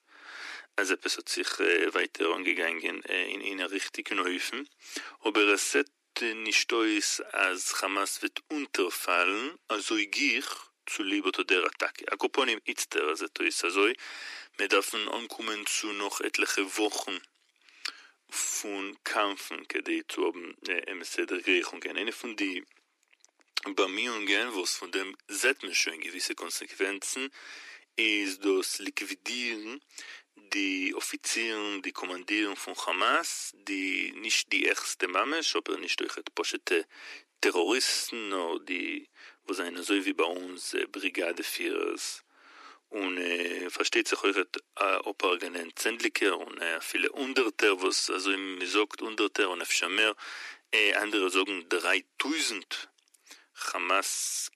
also, etwas sich weiter angegangen in einer richtigen Läufen. Aber es ist als Hamas wird unterfallen, also, ich gehe, zu lieben der attacke. Also vor allem jetzt also dass wir davon zu noch etliche Wochen von kampfen die zu haben ne der Griechen gehen. Eine von die, bei was von dem selbstmischungige, wie Sie gewisse Konsequenzen, ist das Liquidieren der Offizier, die Kommandieren von Hamas, die nicht die ersten Mamesch, aber nicht durch das Terroristen oder die וזה אין הזוי ויביאו אונס בריגאדה פיררס און פשטי צחוקת אופר גנן צנדליקר און אפילו אונדר טרווס, הזוי מיזוקת אונדר טרו נפשמר אנדר זוגן דרי טויזנט חמאס